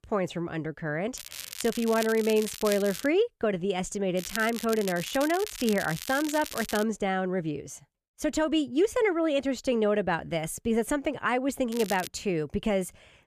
points from Undercurrent, so if you want to remain spoiler free, go to the estimated time code in our show notes to hear our thumbs up or thumbs down reviews. So, Toby, you sent a really interesting note about this because it's something I was thinking about too. Because